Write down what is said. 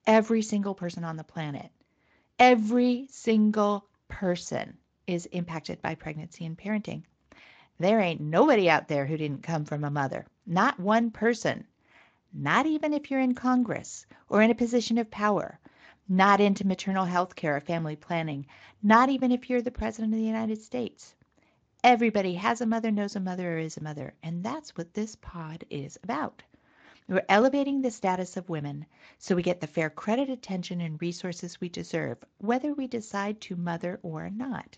every single person on the planet. Every single person is impacted by pregnancy and parenting. There ain't nobody out there who didn't come from a mother. Not one person. Not even if you're in Congress or in a position of power, not into maternal health care or family planning, not even if you're the president of the United States. Everybody has a mother, knows a mother, or is a mother, and that's what this pod is about. We're elevating the status of women so we get the fair credit, attention, and resources we deserve, whether we decide to mother or not.